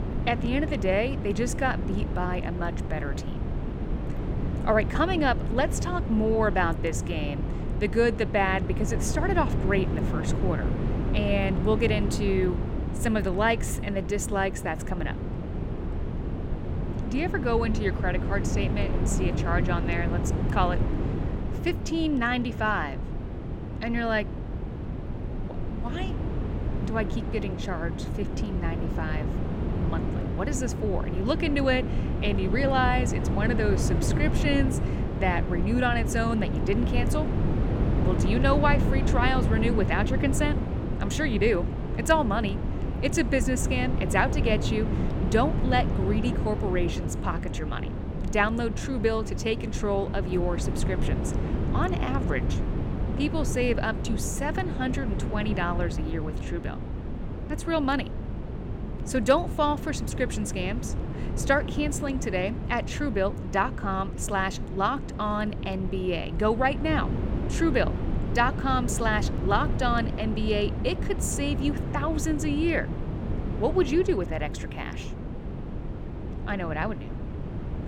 at the end of the day, they just got beat by a much better team. All right, coming up, let's talk more about this game the good, the bad, because it started off great in the first quarter. And we'll get into some of the likes and the dislikes that's coming up. Do you ever go into your credit card statement and see a charge on there? Let's call it $15.95. And you're like, why do I keep getting charged $15.95 monthly? What is this for? And you look into it and you realize it's one of those subscriptions that renewed on its own that you didn't cancel. Well, do you know why free trials renew without your consent? I'm sure you do. It's all money. It's a business scam. It's out to get you. Don't let greedy corporations pocket your money. Download Truebill to take control of your subscriptions. On average, people save up to $720 a year with Truebill. That's real money. So don't fall for subscription scams. Start canceling today at Truebill.com locked on NBA. Go right now. Truebill dot com slash locked on nba it could save you thousands a year what would you do with that extra cash i know what i would do